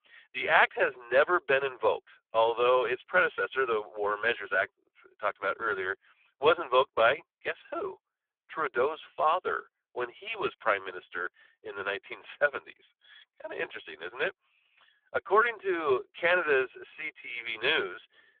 The act has never been invoked, although its predecessor, the War Measures Act, which we talked about earlier, was invoked by guess who? Trudeau's father when he was prime minister in the 1970s. Kind of interesting, isn't it? According to Canada's CTV News,